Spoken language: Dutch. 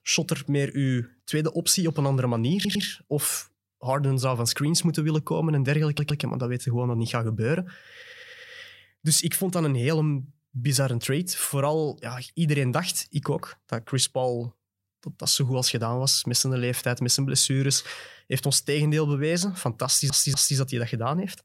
shotter meer uw tweede optie op een andere manier. Of Harden zou van screens moeten willen komen en dergelijke, maar dat weten we gewoon dat niet gaat gebeuren. Dus ik vond dat een hele bizarre trade. Vooral ja, iedereen dacht, ik ook, dat Chris Paul dat, dat zo goed als gedaan was. Met zijn leeftijd, missende blessures. Heeft ons tegendeel bewezen. Fantastisch dat hij dat gedaan heeft.